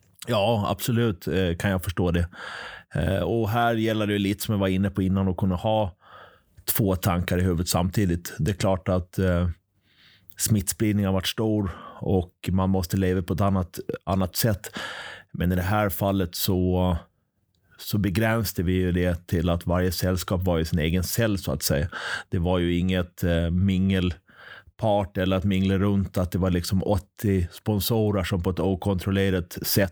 Ja, absolut eh, kan jag förstå det. Eh, och här gäller det lite som jag var inne på innan att kunna ha två tankar i huvudet samtidigt. Det är klart att eh, smittspridningen har varit stor och man måste leva på ett annat, annat sätt. Men i det här fallet så, så begränsade vi ju det till att varje sällskap var i sin egen cell, så att säga. Det var ju inget äh, mingelpart eller att mingla runt, att det var liksom 80 sponsorer som på ett okontrollerat